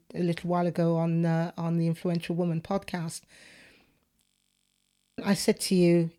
a little while ago on, uh, on the Influential Woman podcast. parent, I said to you,